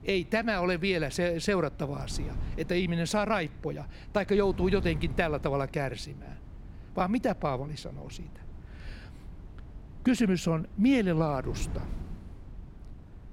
Ei tämä ole vielä se seurattava asia, että ihminen saa raippoja, taikka joutuu jotenkin tällä tavalla kärsimään. Vaan mitä Paavali sanoo siitä? Kysymys on mielelaadusta,